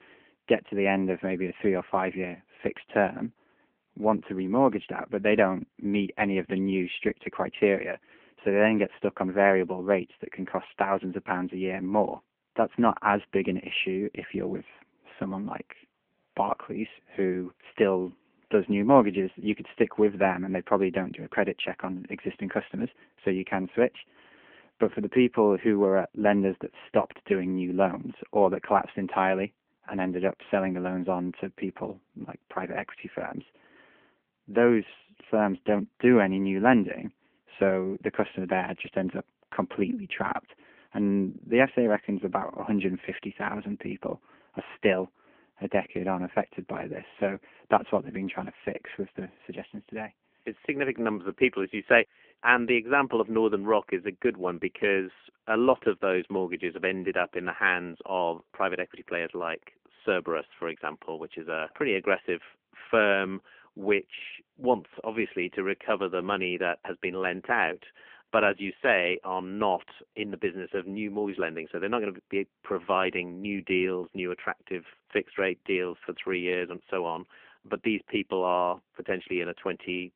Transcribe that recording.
get to the end of maybe a three or five year fixed term, want to remortgage that, but they don't meet any of the new stricter criteria. So they then get stuck on variable rates that can cost thousands of pounds a year more. That's not as big an issue if you're with someone like. Barclays, who still does new mortgages, you could stick with them and they probably don't do a credit check on existing customers. So you can switch. But for the people who were at lenders that stopped doing new loans or that collapsed entirely and ended up selling the loans on to people like private equity firms, those firms don't do any new lending. So the customer there just ends up completely trapped. And the FSA reckons about 150,000 people are still. A decade aren't affected by this. So that's what they've been trying to fix with the suggestions today. It's significant numbers of people, as you say. And the example of Northern Rock is a good one because a lot of those mortgages have ended up in the hands of private equity players like Cerberus, for example, which is a pretty aggressive. Firm which wants obviously to recover the money that has been lent out, but as you say, are not in the business of new mortgage lending, so they're not going to be providing new deals, new attractive fixed rate deals for three years and so on. But these people are potentially in a 20